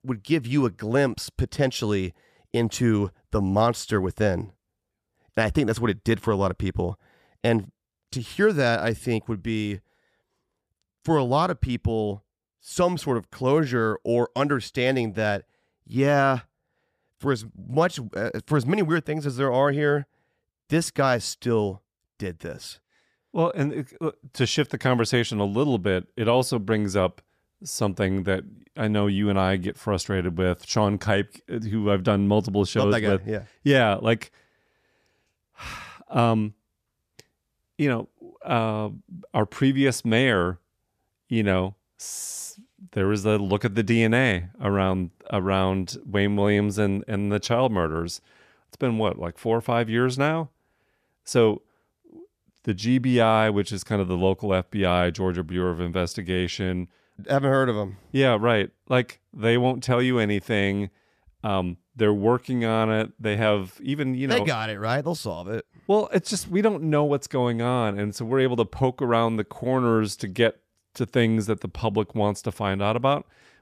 would give you a glimpse potentially into the monster within. And I think that's what it did for a lot of people. And to hear that, I think, would be for a lot of people some sort of closure or understanding that, yeah, for as much, uh, for as many weird things as there are here, this guy still did this. Well, and to shift the conversation a little bit, it also brings up. Something that I know you and I get frustrated with, Sean Kipe, who I've done multiple shows with. Guy. Yeah, yeah, like, um, you know, uh, our previous mayor, you know, s- there was a look at the DNA around around Wayne Williams and and the child murders. It's been what like four or five years now. So, the GBI, which is kind of the local FBI, Georgia Bureau of Investigation. Haven't heard of them. Yeah, right. Like they won't tell you anything. Um, They're working on it. They have even you know they got it right. They'll solve it. Well, it's just we don't know what's going on, and so we're able to poke around the corners to get to things that the public wants to find out about.